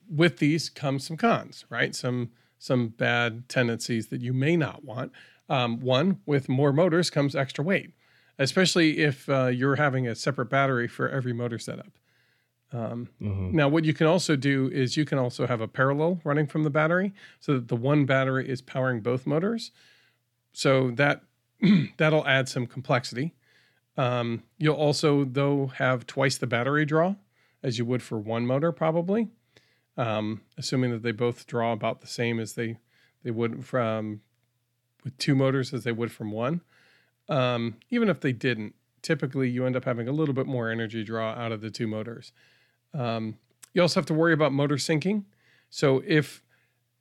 with these come some cons, right? Some some bad tendencies that you may not want. Um, one, with more motors comes extra weight, especially if uh, you're having a separate battery for every motor setup. Um, mm-hmm. Now, what you can also do is you can also have a parallel running from the battery, so that the one battery is powering both motors. So that that'll add some complexity. Um, you'll also though have twice the battery draw as you would for one motor, probably, um, assuming that they both draw about the same as they they would from with two motors as they would from one. Um, even if they didn't, typically you end up having a little bit more energy draw out of the two motors. Um, you also have to worry about motor syncing. So if